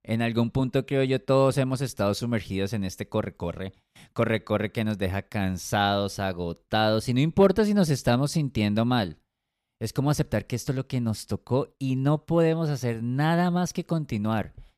En algún punto creo yo todos hemos estado sumergidos en este corre-corre, corre-corre que nos deja cansados, agotados y no importa si nos estamos sintiendo mal. Es como aceptar que esto es lo que nos tocó y no podemos hacer nada más que continuar.